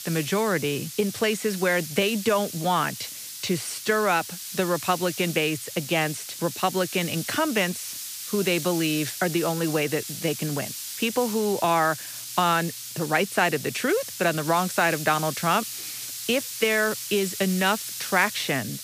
the majority in places where they don't want to stir up the Republican base against Republican incumbents who they believe are the only way that they can win. People who are on the right side of the truth, but on the wrong side of Donald Trump. If there is enough traction,